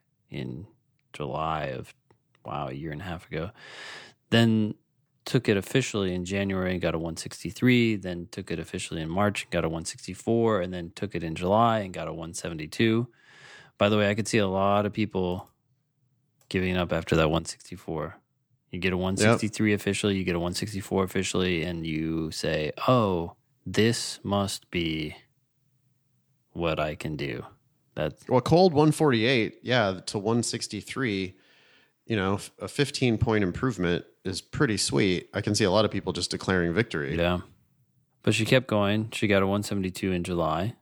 in July of wow, a year and a half ago. Then took it officially in January and got a 163. Then took it officially in March and got a 164. And then took it in July and got a 172." By the way, I could see a lot of people giving up after that one sixty-four. You get a one sixty-three yep. officially, you get a one sixty-four officially, and you say, Oh, this must be what I can do. That's well, cold one forty eight, yeah, to one sixty-three, you know, a fifteen point improvement is pretty sweet. I can see a lot of people just declaring victory. Yeah. But she kept going. She got a one seventy two in July.